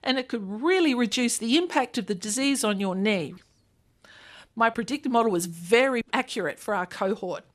and it could really reduce the impact of the disease on your knee. My predictive model was very accurate for our cohort,